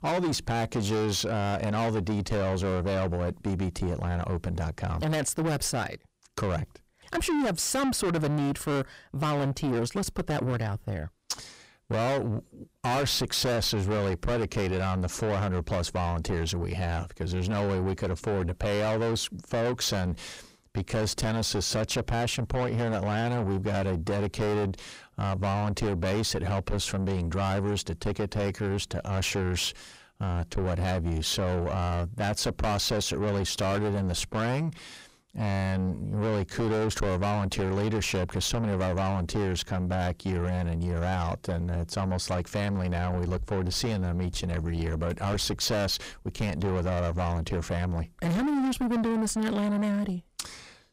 all these packages uh, and all the details are available at bbtatlantaopen.com. And that's the website. Correct. I'm sure you have some sort of a need for volunteers. Let's put that word out there. Well,. Our success is really predicated on the 400 plus volunteers that we have because there's no way we could afford to pay all those folks. And because tennis is such a passion point here in Atlanta, we've got a dedicated uh, volunteer base that help us from being drivers to ticket takers to ushers uh, to what have you. So uh, that's a process that really started in the spring and really kudos to our volunteer leadership because so many of our volunteers come back year in and year out and it's almost like family now we look forward to seeing them each and every year but our success we can't do without our volunteer family and how many years we've been doing this in atlanta now Eddie.